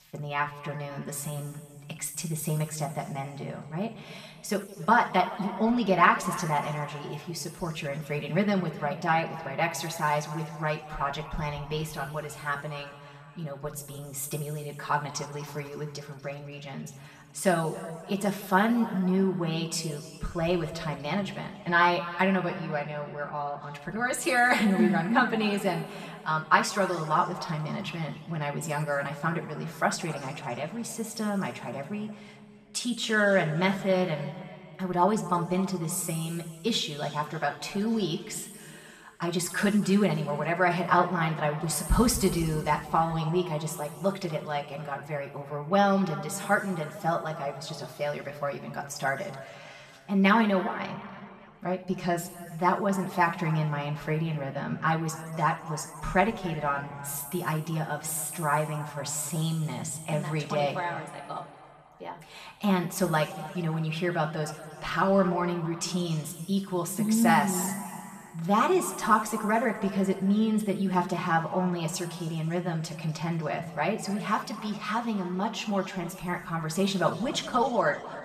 in the afternoon the same to the same extent that men do right so but that you only get access to that energy if you support your infradian rhythm with right diet with right exercise with right project planning based on what is happening you know what's being stimulated cognitively for you with different brain regions so it's a fun new way to play with time management, and I—I I don't know about you. I know we're all entrepreneurs here, and we run mm-hmm. companies. And um, I struggled a lot with time management when I was younger, and I found it really frustrating. I tried every system, I tried every teacher and method, and I would always bump into the same issue. Like after about two weeks. I just couldn't do it anymore. Whatever I had outlined that I was supposed to do that following week, I just like looked at it like and got very overwhelmed and disheartened and felt like I was just a failure before I even got started. And now I know why, right? Because that wasn't factoring in my infradian rhythm. I was that was predicated on the idea of striving for sameness every that day four hour cycle. Yeah. And so like you know, when you hear about those power morning routines, equal success, mm. That is toxic rhetoric because it means that you have to have only a circadian rhythm to contend with, right? So we have to be having a much more transparent conversation about which cohort,